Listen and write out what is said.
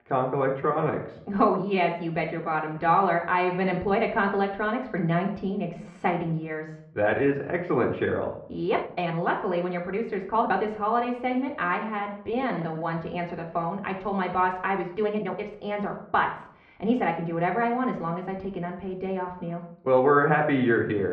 Conk Electronics. Oh yes. You bet your bottom dollar. I have been employed at Conk Electronics for nineteen exciting years. That is excellent, Cheryl. Yep. And luckily, when your producers called about this holiday segment, I had been the one to answer the phone. I told my boss I was doing it no ifs, ands or buts. And he said, "I can do whatever I want as long as I take an unpaid day off, Neil. Well, we're happy you're here.